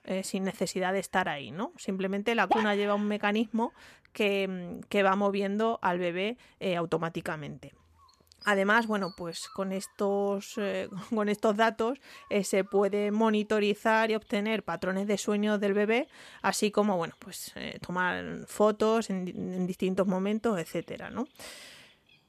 eh, sin necesidad de estar ahí. ¿no? Simplemente la cuna lleva un mecanismo que, que va moviendo al bebé eh, automáticamente. Además, bueno, pues con estos, eh, con estos datos eh, se puede monitorizar y obtener patrones de sueño del bebé, así como, bueno, pues eh, tomar fotos en, en distintos momentos, etc. ¿no?